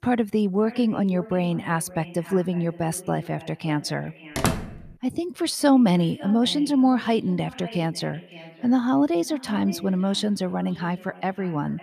part of the working on your brain aspect of living your best life after cancer. I think for so many, emotions are more heightened after cancer, and the holidays are times when emotions are running high for everyone.